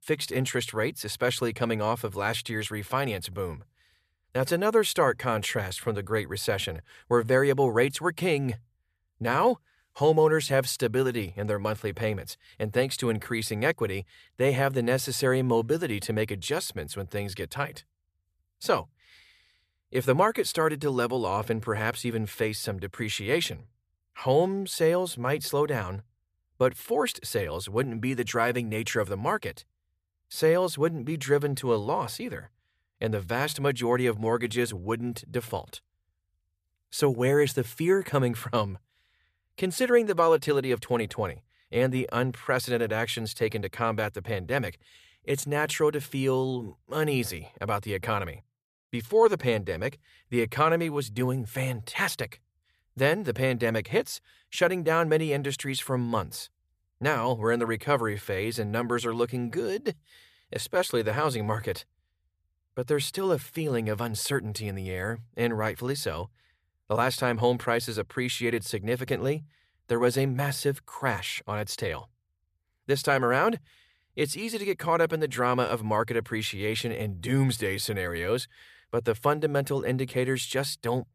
fixed interest rates, especially coming off of last year's refinance boom. That's another stark contrast from the Great Recession, where variable rates were king. Now, homeowners have stability in their monthly payments, and thanks to increasing equity, they have the necessary mobility to make adjustments when things get tight. So, if the market started to level off and perhaps even face some depreciation, home sales might slow down, but forced sales wouldn't be the driving nature of the market. Sales wouldn't be driven to a loss either, and the vast majority of mortgages wouldn't default. So where is the fear coming from? Considering the volatility of 2020 and the unprecedented actions taken to combat the pandemic, it's natural to feel uneasy about the economy. Before the pandemic, the economy was doing fantastic. Then the pandemic hits, shutting down many industries for months. Now we're in the recovery phase and numbers are looking good, especially the housing market. But there's still a feeling of uncertainty in the air, and rightfully so. The last time home prices appreciated significantly, there was a massive crash on its tail. This time around, it's easy to get caught up in the drama of market appreciation and doomsday scenarios, but the fundamental indicators just don't